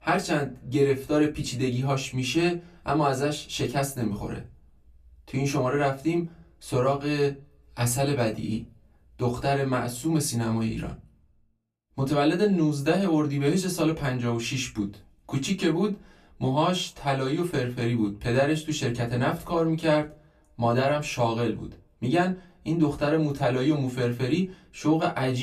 هرچند گرفتار پیچیدگی هاش میشه اما ازش شکست نمیخوره تو این شماره رفتیم سراغ اصل بدیعی دختر معصوم سینما ایران متولد 19 اردیبهشت سال 56 بود کوچیک که بود موهاش طلایی و فرفری بود پدرش تو شرکت نفت کار میکرد مادرم شاغل بود میگن این دختر مطلعی و مفرفری شوق